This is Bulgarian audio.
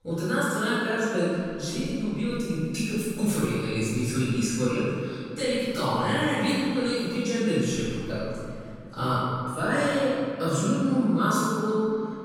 От една страна, каш, бе, жените ги убиват и ги тикат в куфари, нали? В смисъл, и ги изхвърлят. Те викат, о, не, не, не, вие тук не, какви джендери ще прокарват. А, това е абсолютно масово